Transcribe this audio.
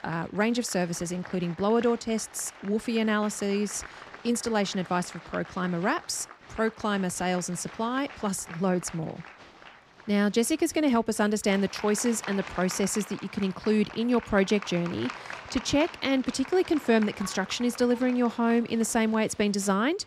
a range of services, including blower door tests, woofy analyses, installation advice for Proclima wraps, Proclima sales and supply, plus loads more. Now, Jessica's going to help us understand the choices and the processes that you can include in your project journey to check and particularly confirm that construction is delivering your home in the same way it's been designed,